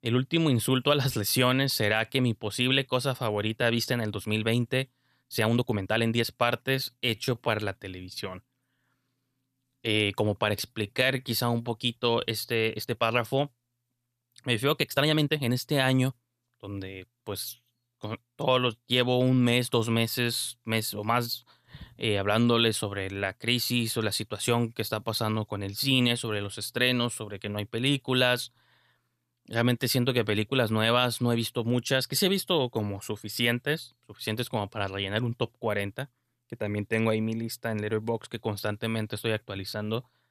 el último insulto a las lesiones será que mi posible cosa favorita vista en el 2020 sea un documental en 10 partes hecho para la televisión. Eh, como para explicar quizá un poquito este, este párrafo, me fijo que extrañamente en este año, donde pues todos los llevo un mes, dos meses, mes o más... Eh, hablándole sobre la crisis o la situación que está pasando con el cine sobre los estrenos sobre que no hay películas realmente siento que películas nuevas no he visto muchas que se he visto como suficientes suficientes como para rellenar un top 40 que también tengo ahí mi lista en el box que constantemente estoy actualizando